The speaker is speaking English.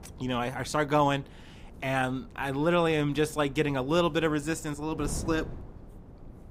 you know I, I start going and i literally am just like getting a little bit of resistance a little bit of slip